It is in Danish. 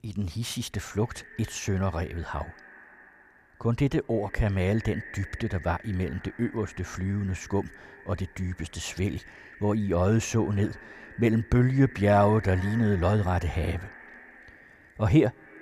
i den hissigste flugt et sønderrevet hav. Kun dette ord kan male den dybde, der var imellem det øverste flyvende skum og det dybeste svælg, hvor i øjet så ned mellem bølgebjerge, der lignede lodrette have. Og her